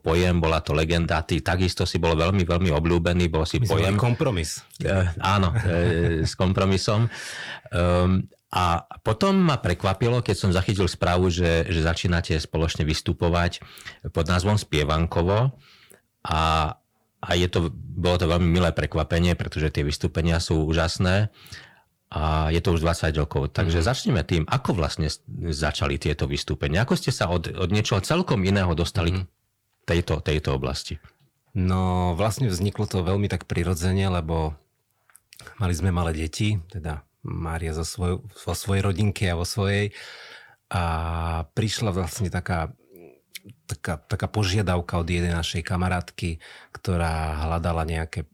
pojem, bola to legenda, ty takisto si bol veľmi, veľmi obľúbený, bol si My pojem. Kompromis. E, áno, e, s kompromisom. E, a potom ma prekvapilo, keď som zachytil správu, že, že začínate spoločne vystupovať pod názvom Spievankovo. A, a je to bolo to veľmi milé prekvapenie, pretože tie vystúpenia sú úžasné. A Je to už 20 rokov. Mm-hmm. Takže začneme tým, ako vlastne začali tieto vystúpenia, ako ste sa od, od niečoho celkom iného dostali v mm-hmm. tejto, tejto oblasti. No, vlastne vzniklo to veľmi tak prirodzene, lebo mali sme malé deti, teda mária zo svoj, vo svojej rodinky a vo svojej. A prišla vlastne taká. Taká, taká požiadavka od jednej našej kamarátky, ktorá hľadala nejaké